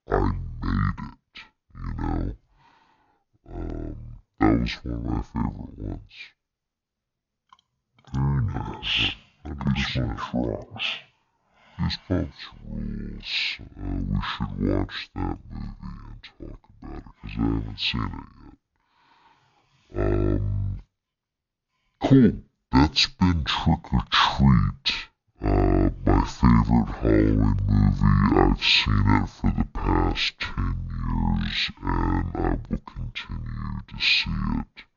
I made it, you know. Um, that was one of my favorite ones. Very nice. 100%. Goosebumps 100%. rocks. Goosebumps rules. Uh, we should watch that movie and talk about it because I haven't seen it yet. Um, cool. That's been Trick or Treat. Uh, my favorite Halloween movie. I've seen it for the past ten years, and I will continue to see it.